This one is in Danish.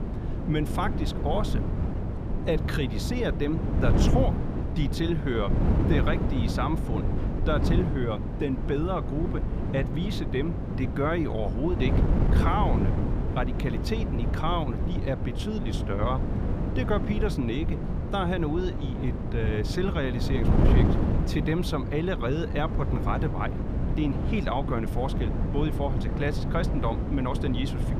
men faktisk også at kritisere dem, der tror, de tilhører det rigtige samfund, der tilhører den bedre gruppe, at vise dem, det gør I overhovedet ikke. Kravene, radikaliteten i kravene, de er betydeligt større. Det gør Petersen ikke. Der er han ude i et øh, selvrealiseringsprojekt til dem, som allerede er på den rette vej. Og det er en helt afgørende forskel, både i forhold til klassisk kristendom, men også den